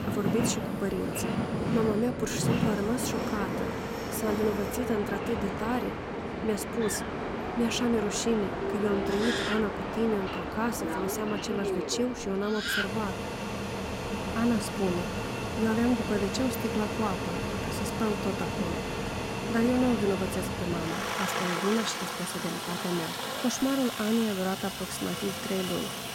A vorbit și cu părinții. Mama mea pur și simplu a rămas șocată. S-a învinovățit într-atât de tare. Mi-a spus, mi așa mi rușine că eu am trăit Ana cu tine într-o casă, foloseam același veceu și eu n-am observat. Ana spune, eu aveam după veceu sticla cu apă, ca să spăl tot acolo. Dar eu nu o vinovățesc pe mama. Asta e vina și responsabilitatea mea. Coșmarul Anii a durat aproximativ trei luni.